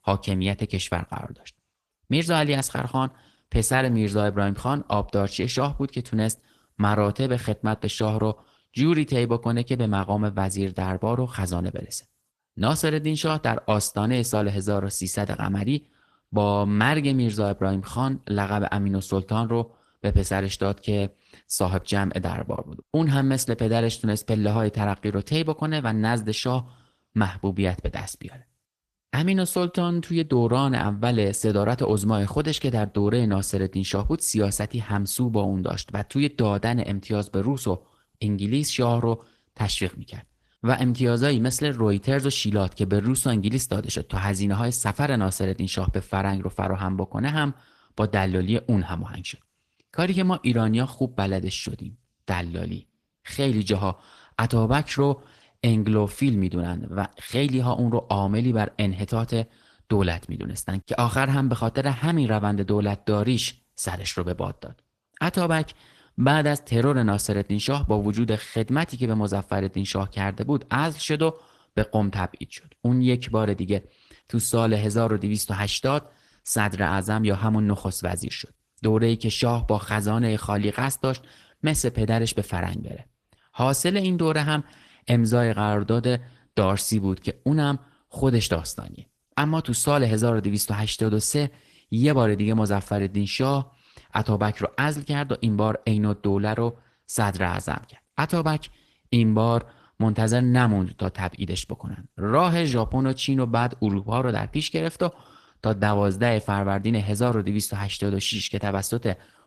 حاکمیت کشور قرار داشت. میرزا علی اسخرخان پسر میرزا ابراهیم خان آبدارچی شاه بود که تونست مراتب خدمت به شاه رو جوری طی بکنه که به مقام وزیر دربار و خزانه برسه. ناصر دین شاه در آستانه سال 1300 قمری با مرگ میرزا ابراهیم خان لقب امین و سلطان رو به پسرش داد که صاحب جمع دربار بود. اون هم مثل پدرش تونست پله های ترقی رو طی بکنه و نزد شاه محبوبیت به دست بیاره. امین و سلطان توی دوران اول صدارت عزمای خودش که در دوره ناصر الدین شاه بود سیاستی همسو با اون داشت و توی دادن امتیاز به روس و انگلیس شاه رو تشویق میکرد و امتیازایی مثل رویترز و شیلات که به روس و انگلیس داده شد تا هزینه های سفر ناصر الدین شاه به فرنگ رو فراهم بکنه هم با دلالی اون هماهنگ شد کاری که ما ایرانیا خوب بلدش شدیم دلالی خیلی جاها عطابک رو انگلوفیل میدونند و خیلی ها اون رو عاملی بر انحطاط دولت میدونستند که آخر هم به خاطر همین روند دولت داریش سرش رو به باد داد عطابک بعد از ترور ناصرالدین شاه با وجود خدمتی که به مظفرالدین شاه کرده بود عزل شد و به قم تبعید شد اون یک بار دیگه تو سال 1280 صدر اعظم یا همون نخست وزیر شد دوره ای که شاه با خزانه خالی قصد داشت مثل پدرش به فرنگ بره حاصل این دوره هم امضای قرارداد دارسی بود که اونم خودش داستانیه اما تو سال 1283 یه بار دیگه مزفر دین شاه عطابک رو ازل کرد و این بار دلار رو صدر اعظم کرد عطابک این بار منتظر نموند تا تبعیدش بکنن راه ژاپن و چین و بعد اروپا رو در پیش گرفت و تا دوازده فروردین 1286 که توسط